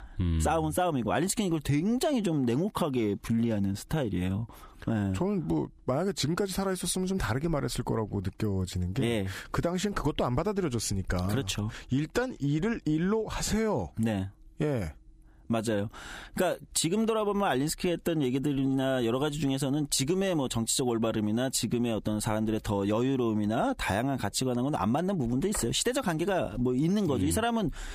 음. 싸움은 싸움이고, 알리스키는 이걸 굉장히 좀 냉혹하게 분리하는 음. 스타일이에요. 네. 저는 뭐, 만약에 지금까지 살아있었으면 좀 다르게 말했을 거라고 느껴지는 게, 네. 그 당시엔 그것도 안 받아들여줬으니까. 그렇죠. 일단 일을 일로 하세요. 네. 예. 맞아요. 그니까 러 지금 돌아보면 알린스키 했던 얘기들이나 여러 가지 중에서는 지금의 뭐 정치적 올바름이나 지금의 어떤 사람들의 더 여유로움이나 다양한 가치관하고는 안 맞는 부분도 있어요. 시대적 관계가 뭐 있는 거죠. 음. 이 사람은